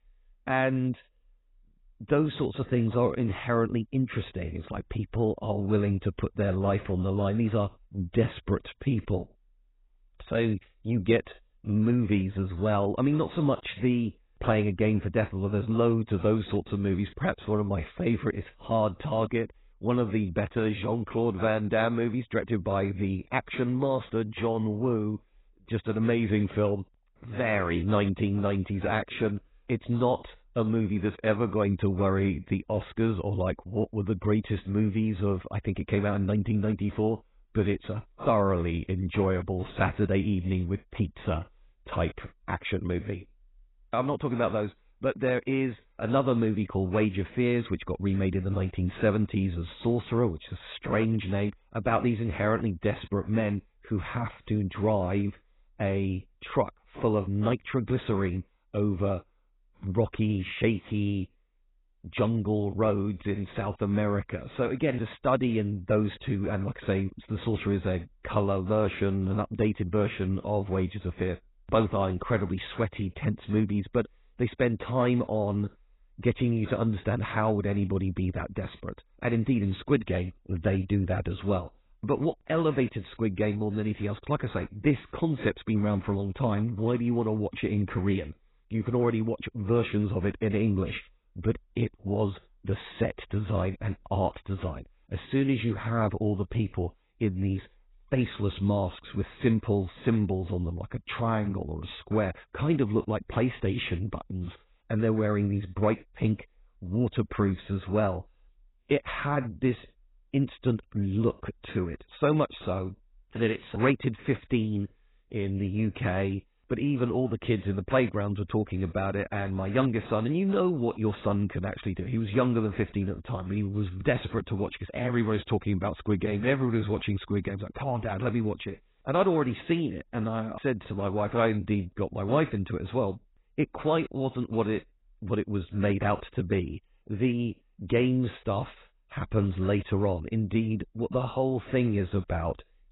And those sorts of things are inherently interesting. It's like people are willing to put their life on the line, these are desperate people. So you get movies as well. I mean not so much the playing a game for death, although there's loads of those sorts of movies. Perhaps one of my favourite is Hard Target, one of the better Jean-Claude Van Damme movies directed by the action master John Woo. Just an amazing film. Very nineteen nineties action. It's not a movie that's ever going to worry the Oscars or like what were the greatest movies of I think it came out in nineteen ninety four, but it's a Thoroughly enjoyable Saturday evening with pizza type action movie. I'm not talking about those, but there is another movie called Wager Fears, which got remade in the 1970s as Sorcerer, which is a strange name about these inherently desperate men who have to drive a truck full of nitroglycerine over rocky, shaky. Jungle Roads in South America. So, again, to study in those two, and like I say, it's The sorcery is a color version, an updated version of Wages of Fear. Both are incredibly sweaty, tense movies, but they spend time on getting you to understand how would anybody be that desperate. And indeed, in Squid Game, they do that as well. But what elevated Squid Game more than anything else? Like I say, this concept's been around for a long time. Why do you want to watch it in Korean? You can already watch versions of it in English. But it was the set design and art design. As soon as you have all the people in these faceless masks with simple symbols on them, like a triangle or a square, kind of look like PlayStation buttons, and they're wearing these bright pink waterproofs as well, it had this instant look to it. So much so that it's rated 15 in the UK. But even all the kids in the playgrounds were talking about it and my youngest son, and you know what your son can actually do. He was younger than fifteen at the time, but he was desperate to watch because everyone was talking about Squid Game. Everyone was watching Squid Games like, come on, Dad, let me watch it. And I'd already seen it, and I said to my wife, and I indeed got my wife into it as well, it quite wasn't what it what it was made out to be. The game stuff happens later on. Indeed, what the whole thing is about